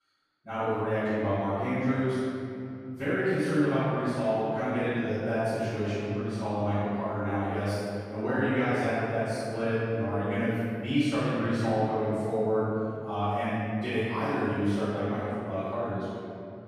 Not overreacting about Mark Andrews. Very concerned about Brees Hall. We'll kind of get into the, that situation with Brees Hall and Michael Carter now, I guess. You know, where are you guys at with that split? You know, are you gonna be starting Brees Hall going forward? Uh, and did it, either of you start like Michael uh, Carter this week?